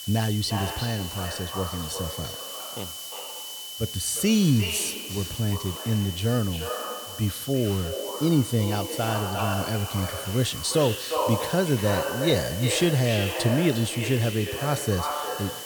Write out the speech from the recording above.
now you see this planning process working itself out hmm. but the seeds were planted in the journal before anything outside of the journal ever came to fruition, so because of that, yeah, you should have. To me, at least, you should have a process. It,